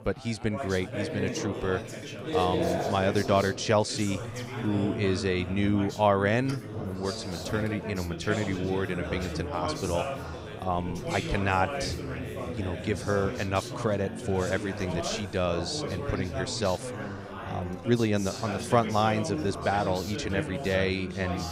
But he's been great. He's been a trooper. Um, my other daughter Chelsea, who is a new RN uh, and works in maternity in a maternity ward in a Binghamton hospital. Um, I cannot you know give her enough credit for everything that she does and putting herself um, really on the, on the front lines of this battle each and every day and